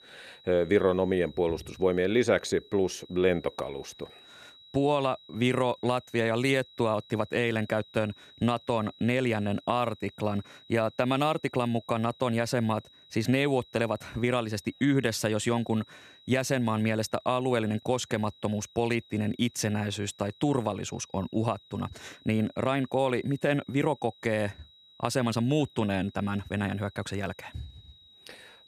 viron omien puolustusvoimien lisäksi plus lentokalusto. Puola, Viro, Latvia ja Liettua ottivat eilen käyttöön Naton neljännen artiklan. Ja tämän artiklan mukaan Naton jäsenmaat siis neuvottelevat virallisesti yhdessä, jos jonkun jäsenmaan mielestä alueellinen koskemattomuus, poliittinen itsenäisyys tai turvallisuus on uhattuna. Niin Rain Kooli, miten Viro kokee asemansa muuttuneen tämän Venäjän hyökkäyksen jälkeen?